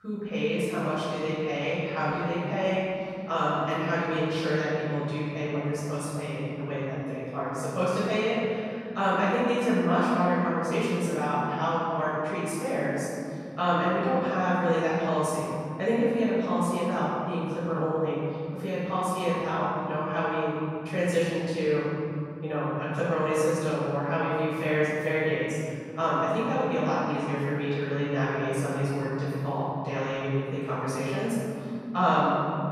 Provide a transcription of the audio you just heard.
pays, how much do they pay, how do they pay, um, and how do we ensure that people do pay what they're supposed to pay in the way that they are supposed to pay it. Um, I think these are much broader conversations about how Bart treats fares, um, and we don't have really that policy. I think if we had a policy about being Clipper only, if we had policy about you know how we transition to you know a Clipper only system or how we view fairs and fair gates, um, I think that would be a lot easier for me to really navigate some of these more difficult daily, weekly conversations. Um,